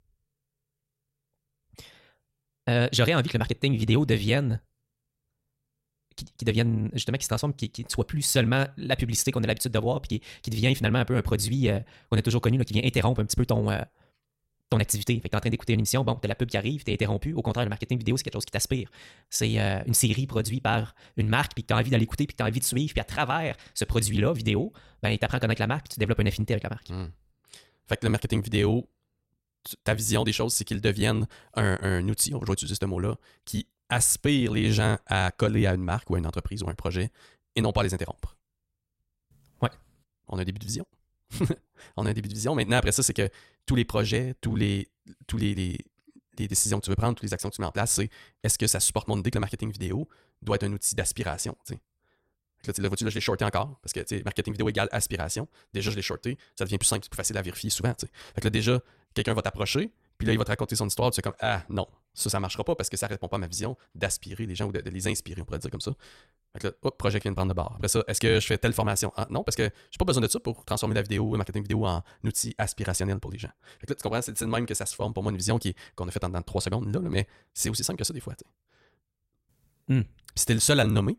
Euh, j'aurais envie que le marketing vidéo devienne, qui devienne, justement, qui se transforme, qui ne soit plus seulement la publicité qu'on a l'habitude de voir, puis qui devient finalement un peu un produit euh, qu'on a toujours connu, là, qui vient interrompre un petit peu ton, euh, ton activité. Fait que tu es en train d'écouter une émission, bon, tu la pub qui arrive, tu es interrompu. Au contraire, le marketing vidéo, c'est quelque chose qui t'aspire. C'est euh, une série produite par une marque, puis que tu as envie d'aller écouter, puis que tu as envie de suivre. Puis à travers ce produit-là, vidéo, ben, tu apprends à connaître la marque, puis tu développes une affinité avec la marque. Mmh. Fait que le marketing vidéo, tu, ta vision des choses, c'est qu'il devienne un, un outil, oh, je vais utiliser ce mot-là, qui aspire les gens à coller à une marque, ou à une entreprise, ou à un projet. Et non pas les interrompre. Ouais. On a un début de vision. On a un début de vision. Maintenant, après ça, c'est que tous les projets, tous les, tous les, les, les décisions que tu veux prendre, toutes les actions que tu mets en place, c'est est-ce que ça supporte mon idée que le marketing vidéo doit être un outil d'aspiration? T'sais? Là, tu vois, je l'ai shorté encore parce que marketing vidéo égale aspiration. Déjà, je l'ai shorté. ça devient plus simple, c'est plus facile à vérifier souvent, tu sais. Fait que là, déjà, quelqu'un va t'approcher, puis là, il va te raconter son histoire, tu sais, comme, ah, non, ça, ça marchera pas parce que ça répond pas à ma vision d'aspirer les gens ou de, de les inspirer, on pourrait dire comme ça. Fait que là, hop, oh, projet qui vient de prendre le bord. Après ça, est-ce que je fais telle formation? Ah, non, parce que j'ai pas besoin de ça pour transformer la vidéo, le marketing vidéo en outil aspirationnel pour les gens. Fait que là, tu comprends, c'est de même que ça se forme pour moi une vision qui est, qu'on a faite en trois secondes là, là, mais c'est aussi simple que ça des fois. Hum. Mm. Puis si t'es le seul à le nommer